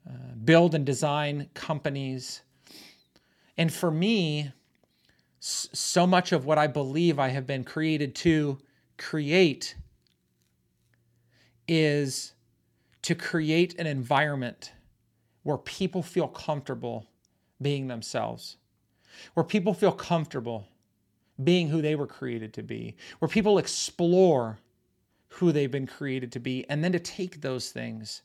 uh, build and design companies. And for me, so much of what I believe I have been created to create is to create an environment where people feel comfortable being themselves, where people feel comfortable. Being who they were created to be, where people explore who they've been created to be, and then to take those things